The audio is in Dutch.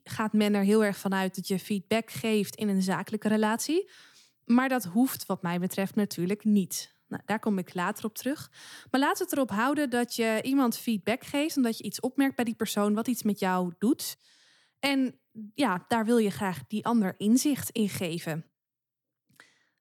gaat men er heel erg van uit dat je feedback geeft in een zakelijke relatie. Maar dat hoeft, wat mij betreft, natuurlijk niet. Nou, daar kom ik later op terug. Maar laten we het erop houden dat je iemand feedback geeft. omdat je iets opmerkt bij die persoon wat iets met jou doet. En ja, daar wil je graag die ander inzicht in geven.